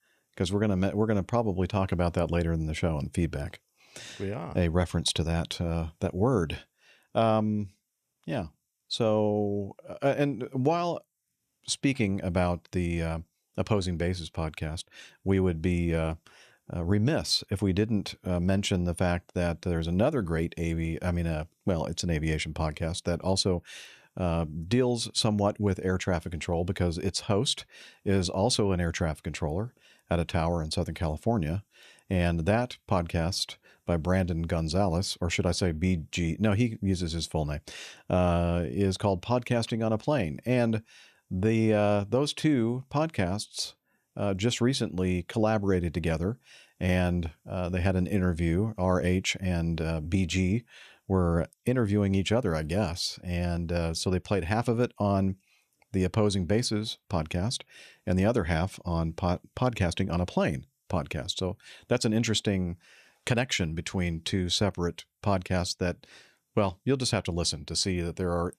we're gonna we're gonna probably talk about that later in the show and feedback. We are a reference to that uh that word. Um Yeah. So, uh, and while speaking about the uh, opposing bases podcast, we would be uh, uh, remiss if we didn't uh, mention the fact that there's another great AV, I mean uh, well, it's an aviation podcast that also uh, deals somewhat with air traffic control because its host is also an air traffic controller at a tower in Southern California. And that podcast, by Brandon Gonzalez, or should I say BG? No, he uses his full name. Uh, is called podcasting on a plane, and the uh, those two podcasts uh, just recently collaborated together, and uh, they had an interview. RH and uh, BG were interviewing each other, I guess, and uh, so they played half of it on the opposing bases podcast, and the other half on pod- podcasting on a plane podcast. So that's an interesting. Connection between two separate podcasts that, well, you'll just have to listen to see that there are